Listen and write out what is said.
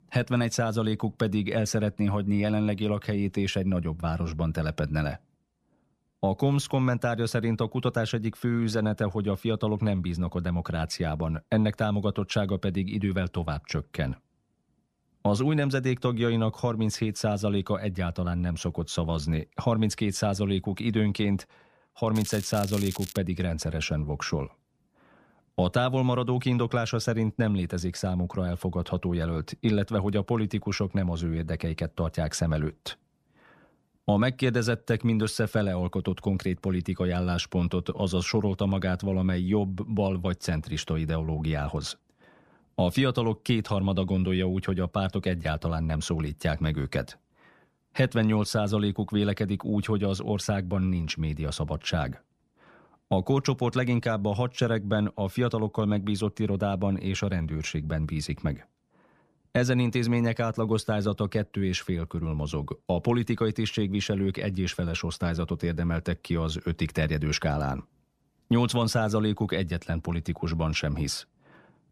71%-uk pedig el szeretné hagyni jelenlegi lakhelyét és egy nagyobb városban telepedne le. A Komsz kommentárja szerint a kutatás egyik fő üzenete, hogy a fiatalok nem bíznak a demokráciában, ennek támogatottsága pedig idővel tovább csökken. Az új nemzedék tagjainak 37%-a egyáltalán nem szokott szavazni, 32%-uk időnként, 31%-uk pedig rendszeresen voksol. A távolmaradók indoklása szerint nem létezik számukra elfogadható jelölt, illetve hogy a politikusok nem az ő érdekeiket tartják szem előtt. A megkérdezettek mindössze fele alkotott konkrét politikai álláspontot, azaz sorolta magát valamely jobb-bal- vagy centrista ideológiához. A fiatalok kétharmada gondolja úgy, hogy a pártok egyáltalán nem szólítják meg őket. 78 uk vélekedik úgy, hogy az országban nincs média A korcsoport leginkább a hadseregben, a fiatalokkal megbízott irodában és a rendőrségben bízik meg. Ezen intézmények átlagosztályzata kettő és fél körül mozog. A politikai tisztségviselők egy és feles osztályzatot érdemeltek ki az ötik terjedő skálán. 80 uk egyetlen politikusban sem hisz.